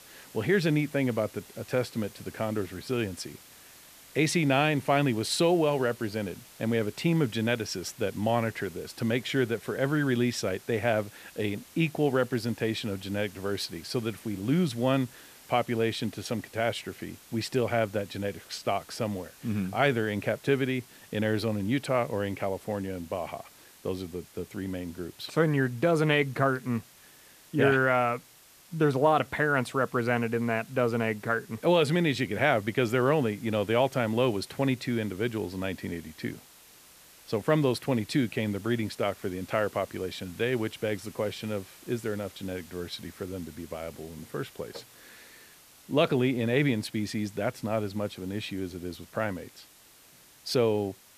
Well, here's a neat thing about the a testament to the condors' resiliency ac9 finally was so well represented and we have a team of geneticists that monitor this to make sure that for every release site they have a, an equal representation of genetic diversity so that if we lose one population to some catastrophe we still have that genetic stock somewhere mm-hmm. either in captivity in arizona and utah or in california and baja those are the, the three main groups so in your dozen egg carton your yeah. uh, there's a lot of parents represented in that dozen egg carton. Well, as many as you could have, because there were only, you know, the all time low was 22 individuals in 1982. So from those 22 came the breeding stock for the entire population today, which begs the question of is there enough genetic diversity for them to be viable in the first place? Luckily, in avian species, that's not as much of an issue as it is with primates. So